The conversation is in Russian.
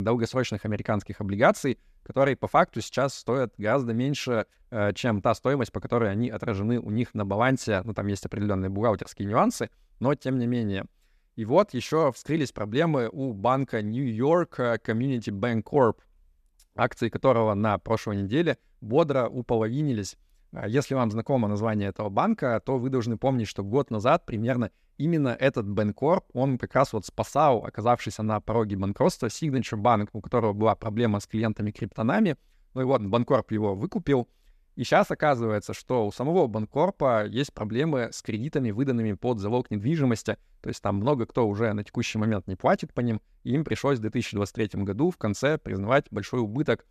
долгосрочных американских облигаций, которые по факту сейчас стоят гораздо меньше, чем та стоимость, по которой они отражены у них на балансе. Ну там есть определенные бухгалтерские нюансы, но тем не менее и вот еще вскрылись проблемы у банка New York Community Bank Corp, акции которого на прошлой неделе бодро уполовинились. Если вам знакомо название этого банка, то вы должны помнить, что год назад примерно именно этот Bank Corp, он как раз вот спасал оказавшийся на пороге банкротства Signature Bank, у которого была проблема с клиентами-криптонами. Ну и вот Bank Corp его выкупил, и сейчас оказывается, что у самого банккорпа есть проблемы с кредитами, выданными под залог недвижимости. То есть там много кто уже на текущий момент не платит по ним, и им пришлось в 2023 году в конце признавать большой убыток.